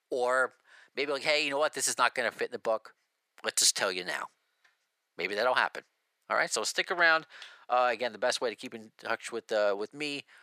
or maybe like hey you know what this is not going to fit in the book Let's just tell you now, maybe that'll happen. All right, so stick around, uh, again, the best way to keep in touch with, uh, with me